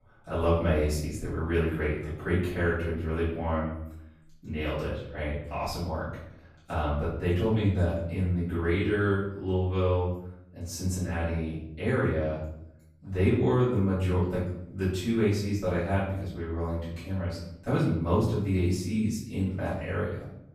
I loved my ACs. They were really great, like great characters, really warm, nailed it, right? Awesome work. Um, but they told me that in the greater Louisville and Cincinnati area, they were the major like the two acs that i had because we were rolling two cameras that was most of the acs in that area